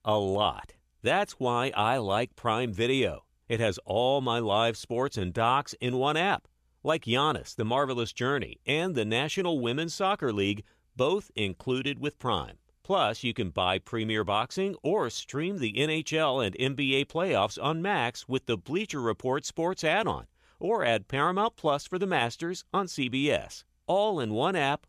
a lot. That's why I like prime video. It has all my live sports and docs in one app, like Giannis, the Marvelous Journey, and the National Women's Soccer League, both included with Prime. Plus, you can buy Premier Boxing or stream the NHL and NBA playoffs on Max with the Bleacher Report Sports add-on, or add Paramount Plus for the Masters on CBS. All in one app